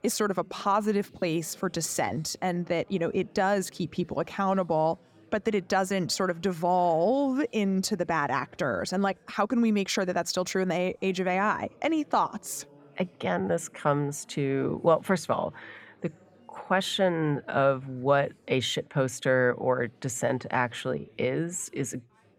is sort of a positive place for dissent and that, you know, it does keep people accountable? But that it doesn't sort of devolve into the bad actors, and like, how can we make sure that that's still true in the a- age of AI? Any thoughts? Again, this comes to well. First of all, the question of what a shit poster or dissent actually is is